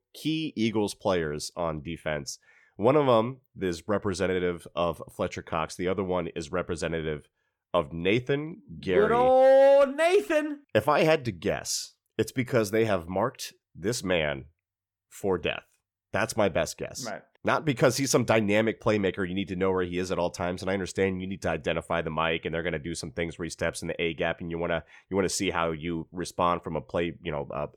Key Eagles players on defense. One of them is representative of Fletcher Cox. The other one is representative of Nathan Garrett. Good old Nathan. If I had to guess, it's because they have marked this man for death. That's my best guess. All right. Not because he's some dynamic playmaker you need to know where he is at all times, and I understand you need to identify the mic, and they're going to do some things where he steps in the a gap, and you want to you want to see how you respond from a play you know a,